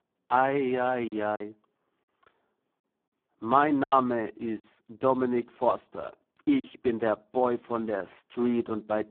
ai, ai, ai. Mein Name ist Dominik Forster. Ich bin der Boy von der Street und bei